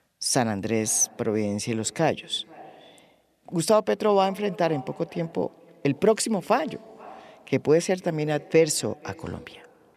San Andrés, Providencia y Los Cayos. Gustavo Petro va a enfrentar en poco tiempo el próximo fallo, que puede ser también adverso a Colombia.